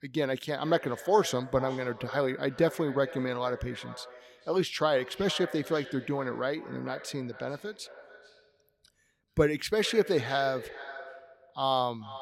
again, I can't, I'm not going to force them, but I'm going to highly I definitely recommend a lot of patients at least try it, especially if they feel like they're doing it right and they're not seeing the benefits. But especially if they have um